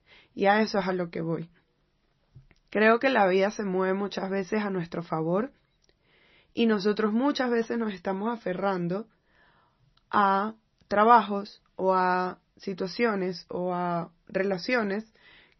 Y a eso es a lo que voy. Creo que la vida se mueve muchas veces a nuestro favor y nosotros muchas veces nos estamos aferrando a trabajos o a situaciones o a relaciones